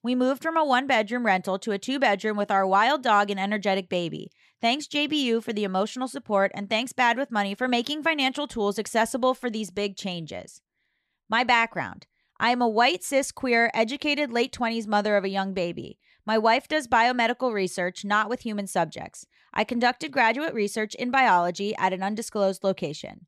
We moved from a one bedroom rental to a two bedroom with our wild dog and energetic baby. Thanks, JBU, for the emotional support, and thanks, Bad with Money, for making financial tools accessible for these big changes. My background I am a white, cis, queer, educated late 20s mother of a young baby. My wife does biomedical research, not with human subjects. I conducted graduate research in biology at an undisclosed location.